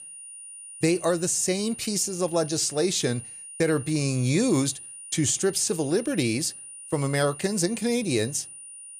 they are the same pieces of legislation that are being used to strip civil liberties from Americans and Canadians